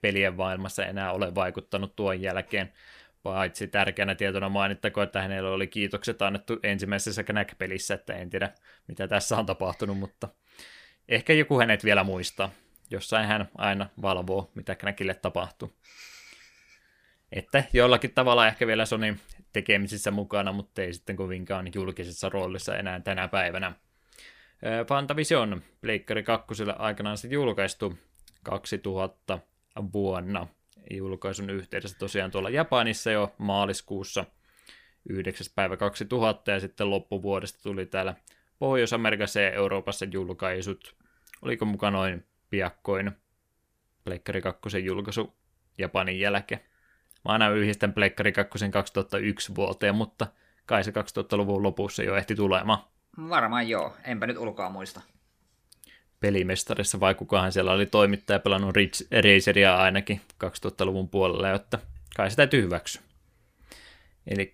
pelien maailmassa enää ole vaikuttanut tuon jälkeen, paitsi tärkeänä tietona mainittako, että hänellä oli kiitokset annettu ensimmäisessä knack että en tiedä mitä tässä on tapahtunut, mutta ehkä joku hänet vielä muistaa. Jossain hän aina valvoo, mitä Knackille tapahtuu. Että jollakin tavalla ehkä vielä Sony tekemisissä mukana, mutta ei sitten kovinkaan julkisessa roolissa enää tänä päivänä. Fantavision, Pleikkari 2 aikanaan se julkaistu 2000 vuonna julkaisun yhteydessä tosiaan tuolla Japanissa jo maaliskuussa 9. päivä 2000 ja sitten loppuvuodesta tuli täällä Pohjois-Amerikassa ja Euroopassa julkaisut. Oliko mukana noin piakkoin Pleikkari 2. julkaisu Japanin jälkeen? Mä aina yhdistän Pleikkari 2. 2001 vuoteen, mutta kai se 2000-luvun lopussa jo ehti tulemaan. Varmaan joo, enpä nyt ulkoa muista pelimestarissa, vai kukahan siellä oli toimittaja pelannut Razeria ainakin 2000-luvun puolella, että kai sitä täytyy hyväksyä. Eli